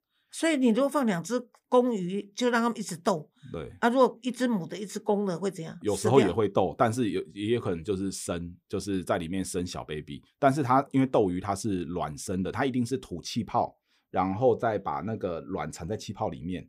所以你如果放两只公鱼，就让他们一直斗。对啊，如果一只母的，一只公的，会怎样？有时候也会斗，但是也也有可能就是生，就是在里面生小 baby。但是它因为斗鱼它是卵生的，它一定是吐气泡，然后再把那个卵藏在气泡里面